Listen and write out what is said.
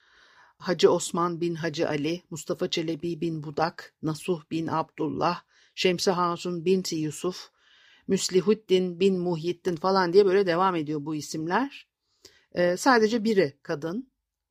Hacı Osman bin Hacı Ali, Mustafa Çelebi bin Budak, Nasuh bin Abdullah, Şemsi Hasun binti Yusuf, Müslihuddin bin Muhyiddin falan diye böyle devam ediyor bu isimler. Ee, sadece biri kadın